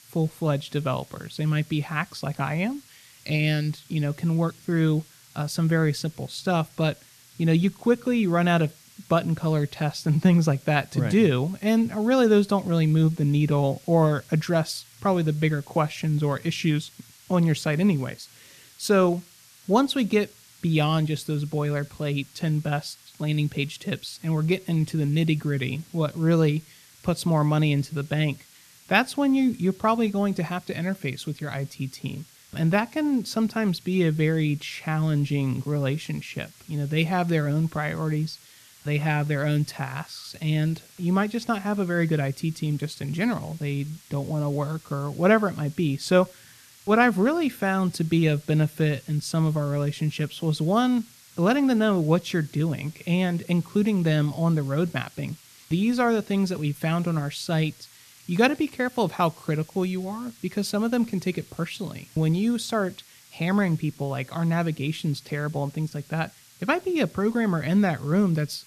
full-fledged developers they might be hacks like i am and you know can work through uh, some very simple stuff but you know you quickly run out of button color tests and things like that to right. do and really those don't really move the needle or address probably the bigger questions or issues on your site anyways. So, once we get beyond just those boilerplate 10 best landing page tips and we're getting into the nitty-gritty, what really puts more money into the bank, that's when you you're probably going to have to interface with your IT team. And that can sometimes be a very challenging relationship. You know, they have their own priorities they have their own tasks and you might just not have a very good it team just in general they don't want to work or whatever it might be so what i've really found to be of benefit in some of our relationships was one letting them know what you're doing and including them on the road mapping these are the things that we found on our site you got to be careful of how critical you are because some of them can take it personally when you start hammering people like our navigation's terrible and things like that if I be a programmer in that room that's